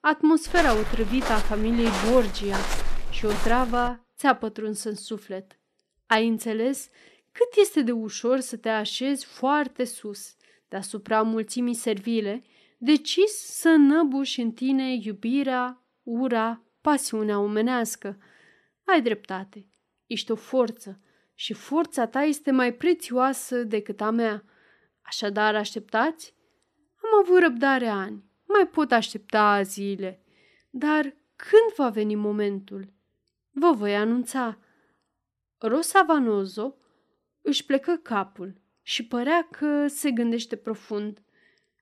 atmosfera otrăvită a familiei Borgia și o travă ți-a pătruns în suflet. Ai înțeles cât este de ușor să te așezi foarte sus, deasupra mulțimii servile, decis să năbuși în tine iubirea, ura, pasiunea omenească. Ai dreptate, ești o forță și forța ta este mai prețioasă decât a mea. Așadar, așteptați? Am avut răbdare ani, mai pot aștepta zile. Dar când va veni momentul? Vă voi anunța. Rosa Vanozo își plecă capul și părea că se gândește profund.